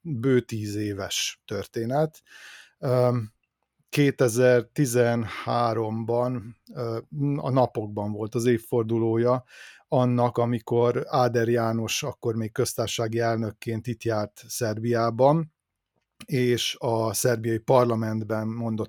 bő tíz éves történet. 2013-ban a napokban volt az évfordulója, annak, amikor Áder János akkor még köztársasági elnökként itt járt Szerbiában, és a szerbiai parlamentben